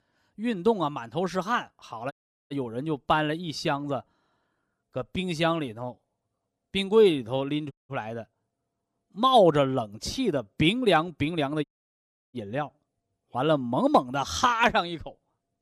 运动啊，满头是汗。好了，有人就搬了一箱子，搁冰箱里头、冰柜里头拎出来的。冒着冷气的冰凉冰凉的饮料，完了猛猛的哈上一口